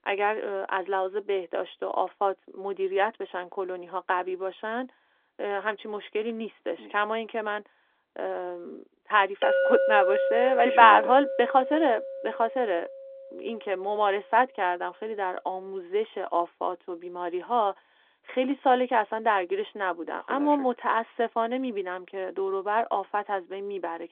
اگر از لحاظ بهداشت و آفات مدیریت بشن کلونی ها قوی باشن همچین مشکلی نیستش کما نیست. این که من تعریف از خود نباشه ولی به هر حال به خاطر به خاطر اینکه ممارست کردم خیلی در آموزش آفات و بیماری ها خیلی سالی که اصلا درگیرش نبودم اما شکر. متاسفانه میبینم که دوروبر آفت از بین میبره